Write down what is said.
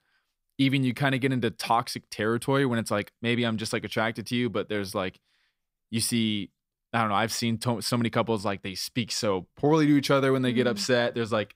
even you kind of get into toxic territory when it's like, maybe I'm just like attracted to you, but there's like, you see, I don't know. I've seen t- so many couples like they speak so poorly to each other when they mm. get upset. There's like